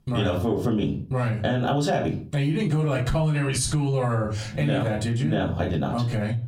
you know, for, for me. Right. And I was happy. And you didn't go to like culinary school or any no. of that, did you? No, I did not. Okay.